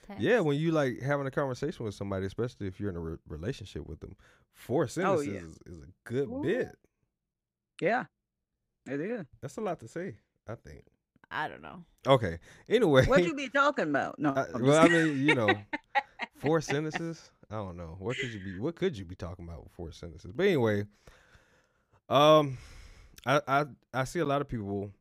text. Yeah, when you like having a conversation with somebody, especially if you're in a re- relationship with them, four sentences oh, yeah. is, is a good Ooh. bit. Yeah, it is. That's a lot to say. I think. I don't know. Okay. Anyway, what you be talking about? No, I'm I, well I mean you know. Four sentences? I don't know what could you be. What could you be talking about with four sentences? But anyway, um, I I I see a lot of people.